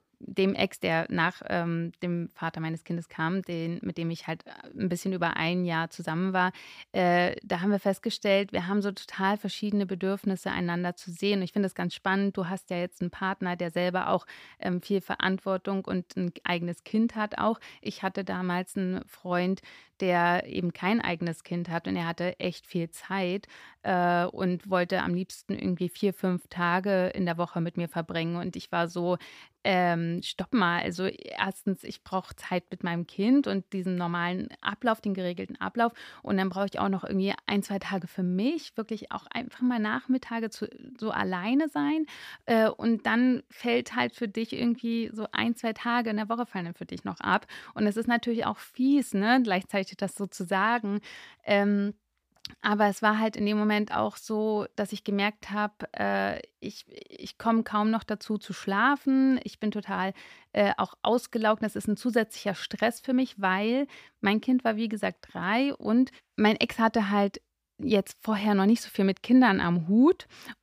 Dem Ex, der nach ähm, dem Vater meines Kindes kam, den, mit dem ich halt ein bisschen über ein Jahr zusammen war, äh, da haben wir festgestellt, wir haben so total verschiedene Bedürfnisse, einander zu sehen. Und ich finde das ganz spannend. Du hast ja jetzt einen Partner, der selber auch ähm, viel Verantwortung und ein eigenes Kind hat auch. Ich hatte damals einen Freund, der eben kein eigenes Kind hat und er hatte echt viel Zeit äh, und wollte am liebsten irgendwie vier, fünf Tage in der Woche mit mir verbringen. Und ich war so. Ähm, stopp mal, also erstens ich brauche Zeit mit meinem Kind und diesen normalen Ablauf, den geregelten Ablauf, und dann brauche ich auch noch irgendwie ein zwei Tage für mich, wirklich auch einfach mal Nachmittage zu, so alleine sein, äh, und dann fällt halt für dich irgendwie so ein zwei Tage in der Woche fallen dann für dich noch ab, und es ist natürlich auch fies, ne? Gleichzeitig das so zu sagen. Ähm, aber es war halt in dem Moment auch so, dass ich gemerkt habe, äh, ich, ich komme kaum noch dazu zu schlafen. Ich bin total äh, auch ausgelaugt. Das ist ein zusätzlicher Stress für mich, weil mein Kind war wie gesagt drei und mein Ex hatte halt. Jetzt vorher noch nicht so viel mit Kindern am Hut